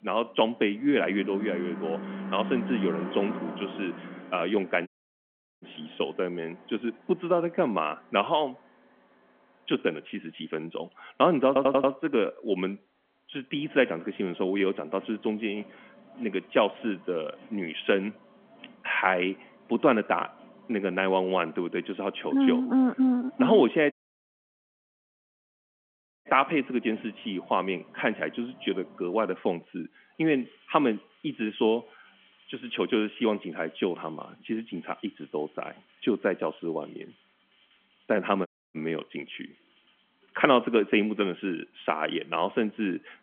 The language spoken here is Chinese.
然后装备越来越多，越来越多。然后甚至有人中途就是、呃、用干洗手在那边，就是不知道在干嘛。然后就等了七十七分钟。然后你知道这个我们。就是第一次在讲这个新闻的时候，我也有讲到，就是中间那个教室的女生还不断的打那个 nine one one，对不对？就是要求救。嗯嗯,嗯。然后我现在搭配这个监视器画面，看起来就是觉得格外的讽刺，因为他们一直说就是求救的是希望警察来救他嘛，其实警察一直都在，就在教室外面，但他们没有进去。看到这个这一幕真的是傻眼，然后甚至